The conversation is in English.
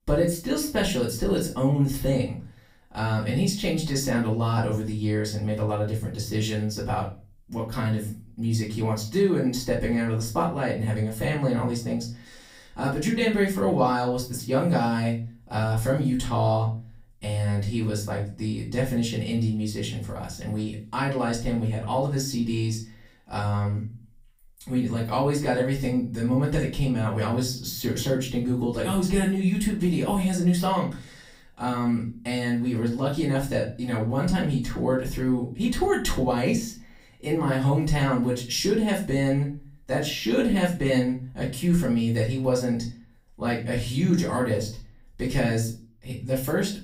but it's still special it's still its own thing um, and he's changed his sound a lot over the years and made a lot of different decisions about what kind of music he wants to do and stepping out of the spotlight and having a family and all these things. Uh, but Drew Danbury, for a while, was this young guy uh, from Utah and he was like the definition indie musician for us. And we idolized him. We had all of his CDs. Um, we like always got everything. The moment that it came out, we always searched and Googled, like, oh, he's got a new YouTube video. Oh, he has a new song um and we were lucky enough that you know one time he toured through he toured twice in my hometown which should have been that should have been a cue for me that he wasn't like a huge artist because he, the first